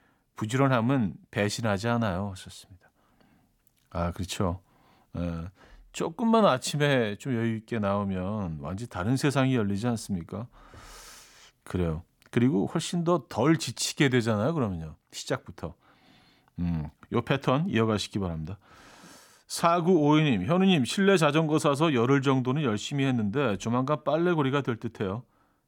부지런함은 배신하지 않아요. 좋습니다 아, 그렇죠. 에. 조금만 아침에 좀 여유 있게 나오면 완전히 다른 세상이 열리지 않습니까? 그래요. 그리고 훨씬 더덜 지치게 되잖아요, 그러면요. 시작부터. 음. 요 패턴 이어가시기 바랍니다. 사구 5위님, 현우 님, 실내 자전거 사서 열흘 정도는 열심히 했는데 조만간 빨래 거리가 될 듯해요.